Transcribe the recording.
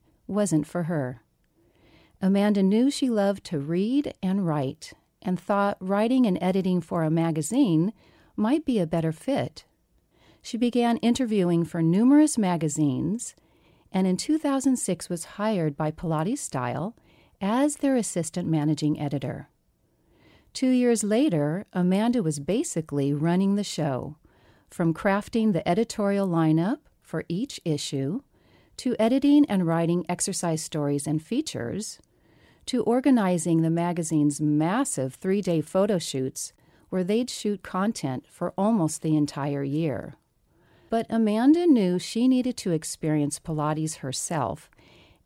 wasn't for her. Amanda knew she loved to read and write and thought writing and editing for a magazine might be a better fit. She began interviewing for numerous magazines and in 2006 was hired by Pilates Style as their assistant managing editor. Two years later, Amanda was basically running the show. From crafting the editorial lineup for each issue, to editing and writing exercise stories and features, to organizing the magazine's massive three day photo shoots where they'd shoot content for almost the entire year. But Amanda knew she needed to experience Pilates herself